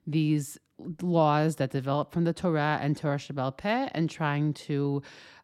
these laws that develop from the Torah and Torah Shabbat Pe and trying to